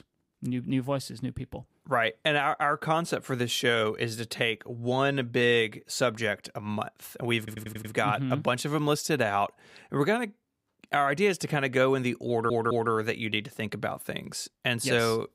new new voices, new people. Right. And our, our concept for this show is to take one big subject a month. we've got mm-hmm. a bunch of them listed out. And we're gonna our idea is to kind of go in the order that you need to think about things. And so yes.